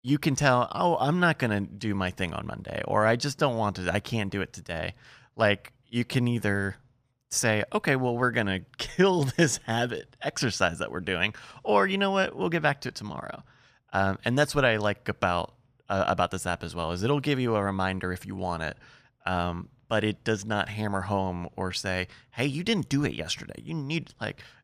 you can tell, oh, I'm not gonna do my thing on Monday, or I just don't want to, I can't do it today. Like you can either. Say okay, well, we're gonna kill this habit exercise that we're doing, or you know what, we'll get back to it tomorrow. Um, and that's what I like about uh, about this app as well is it'll give you a reminder if you want it, um, but it does not hammer home or say, "Hey, you didn't do it yesterday. You need like